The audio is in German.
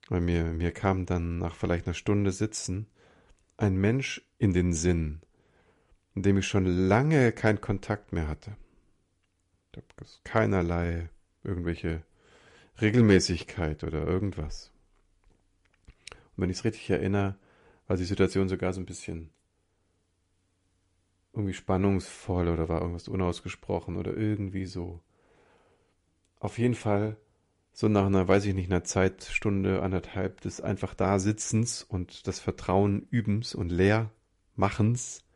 weil mir, mir kam dann nach vielleicht einer Stunde Sitzen ein Mensch in den Sinn, in dem ich schon lange keinen Kontakt mehr hatte. Keinerlei irgendwelche Regelmäßigkeit oder irgendwas. Und wenn ich es richtig erinnere, war die Situation sogar so ein bisschen irgendwie spannungsvoll oder war irgendwas unausgesprochen oder irgendwie so. Auf jeden Fall, so nach einer, weiß ich nicht, einer Zeitstunde anderthalb des einfach-Dasitzens und des Vertrauen übens und Lehrmachens,